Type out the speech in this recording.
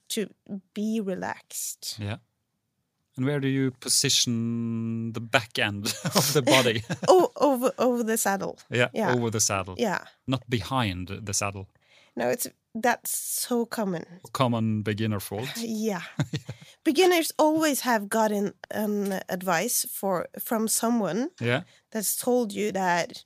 to be relaxed yeah and where do you position the back end of the body? over over the saddle. Yeah, yeah, over the saddle. Yeah, not behind the saddle. No, it's that's so common. A common beginner fault. Yeah. yeah, beginners always have gotten um, advice for from someone. Yeah. that's told you that